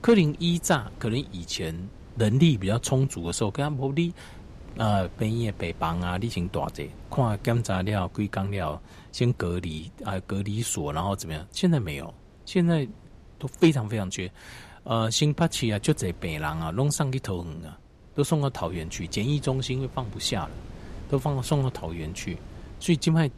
。柯林一炸，可能以前能力比较充足的时候，可能某地呃，半夜北 b a 啊，你行大者看检查料归刚料，先隔离啊、呃，隔离所，然后怎么样？现在没有，现在都非常非常缺。呃，新巴区啊，就在北朗啊，弄上一头啊，都送到桃园去检疫中心，又放不下了，都放到送到桃园去。所以静脉